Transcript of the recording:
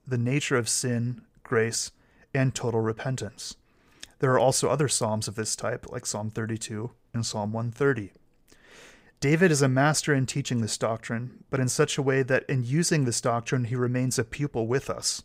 the nature of sin, grace, and total repentance. There are also other psalms of this type, like Psalm 32 and Psalm 130 david is a master in teaching this doctrine but in such a way that in using this doctrine he remains a pupil with us